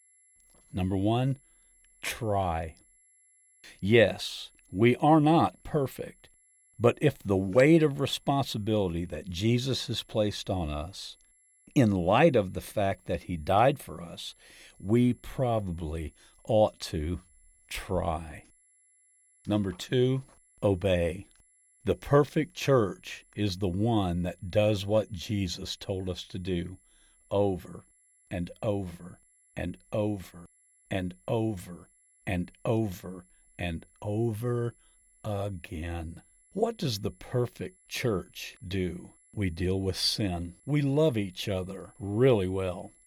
Number one, try. Yes, we are not perfect but if the weight of responsibility that jesus has placed on us, in light of the fact that he died for us, we probably ought to try. number two, obey. the perfect church is the one that does what jesus told us to do over and over and over and over and over and over again. What does the perfect church do? We deal with sin. We love each other really well.